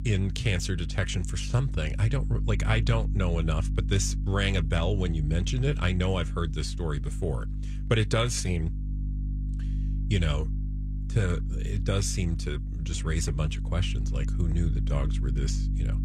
in cancer detection for something. I don't like I don't know enough, but this rang a bell when you mentioned it. I know I've heard this story before, but it does seem you know to it does seem to just raise a bunch of questions like who knew the dogs were this, you know,